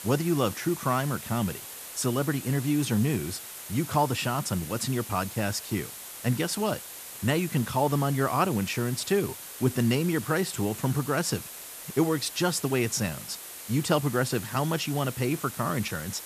Whether you love true crime or comedy, celebrity interviews or news, you call the shots on what's in your podcast queue. And guess what? Now you can call them on your auto insurance too with the name your price tool from Progressive. It works just the way it sounds. You tell Progressive how much you want to pay for car insurance,